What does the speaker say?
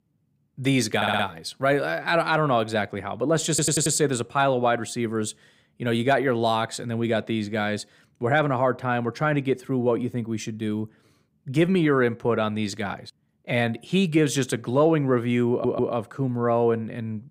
these guys right I, I don't know exactly how but let's just say there's a pile of wide receivers you know you got your locks and then we got these guys we're having a hard time we're trying to get through what you think we should do give me your input on these guys and he gives just a glowing review of kumro and, and